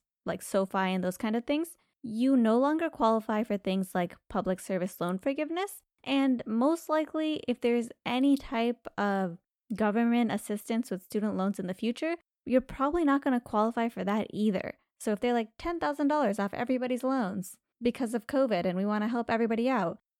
like Sofi and those kind of things, you no longer qualify for things like public service loan forgiveness and most likely if there's any type of government assistance with student loans in the future you're probably not going to qualify for that either. So if they're like $10,000 off everybody's loans because of COVID and we want to help everybody out,